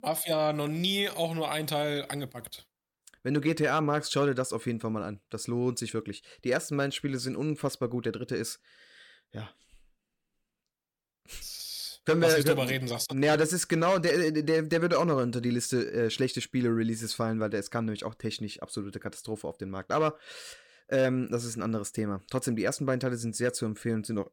Mafia noch nie auch nur ein Teil angepackt. Wenn du GTA magst, schau dir das auf jeden Fall mal an. Das lohnt sich wirklich. Die ersten beiden Spiele sind unfassbar gut, der dritte ist. Ja. Können Was wir g- darüber reden, sagst du? Ja, das ist genau, der, der, der würde auch noch unter die Liste äh, schlechte Spiele-Releases fallen, weil der, es kam nämlich auch technisch absolute Katastrophe auf den Markt. Aber ähm, das ist ein anderes Thema. Trotzdem, die ersten beiden Teile sind sehr zu empfehlen und sind auch